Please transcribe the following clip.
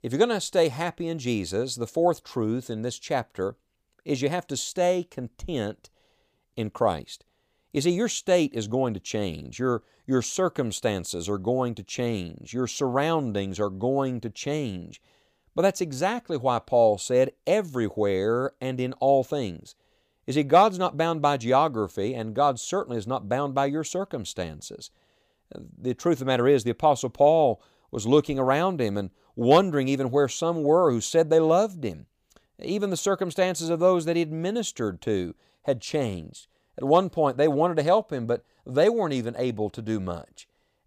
if you're going to stay happy in jesus the fourth truth in this chapter is you have to stay content in christ. is you he your state is going to change your your circumstances are going to change your surroundings are going to change but that's exactly why paul said everywhere and in all things is he god's not bound by geography and god certainly is not bound by your circumstances the truth of the matter is the apostle paul was looking around him and wondering even where some were who said they loved him. Even the circumstances of those that he had ministered to had changed. At one point, they wanted to help him, but they weren't even able to do much.